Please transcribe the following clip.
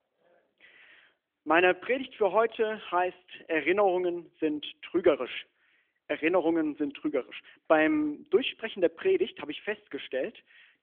Meine Predigt für heute heißt: Erinnerungen sind trügerisch. Erinnerungen sind trügerisch. Beim Durchsprechen der Predigt habe ich festgestellt,